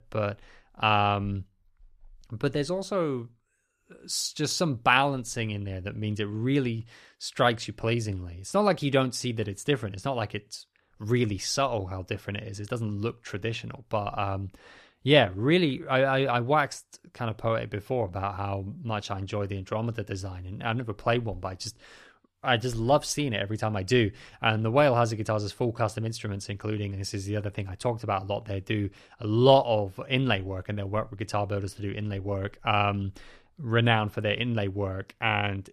but um but there's also just some balancing in there that means it really strikes you pleasingly it's not like you don't see that it's different it's not like it's really subtle how different it is it doesn't look traditional but um yeah really I, I i waxed kind of poetic before about how much i enjoy the andromeda design and i've never played one but i just i just love seeing it every time i do and the whale has the guitars as full custom instruments including and this is the other thing i talked about a lot they do a lot of inlay work and they work with guitar builders to do inlay work um renowned for their inlay work and